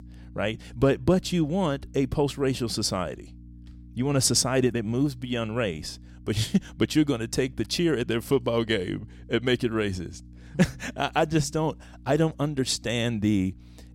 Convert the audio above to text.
Right? But but you want a post racial society. You want a society that moves beyond race but, but you're going to take the cheer at their football game and make it racist I, I just don't i don't understand the